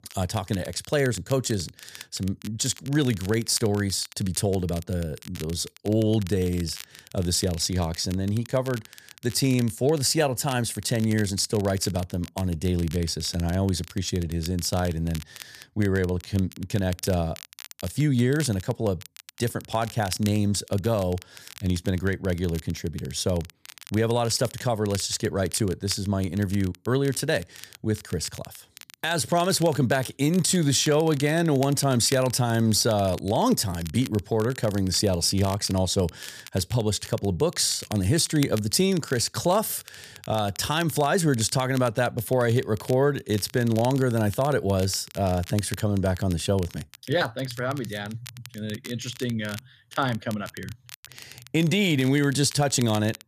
Uh, talking to ex players and coaches, some just really great stories to be told about the those old days of the Seattle Seahawks. and then he covered the team for the Seattle Times for 10 years and still writes about them on a daily basis. And I always appreciated his insight and then we were able to com- connect uh, a few years and a couple of different podcast names ago and he's been a great regular contributor. So we have a lot of stuff to cover. let's just get right to it. This is my interview earlier today with Chris Clough. As promised, welcome back into the show again. A one time Seattle Times uh, long time beat reporter covering the Seattle Seahawks and also has published a couple of books on the history of the team. Chris Clough. Uh, time flies. We were just talking about that before I hit record. It's been longer than I thought it was. Uh, thanks for coming back on the show with me. Yeah, thanks for having me, Dan. It's been an Interesting uh, time coming up here. Indeed, and we were just touching on it.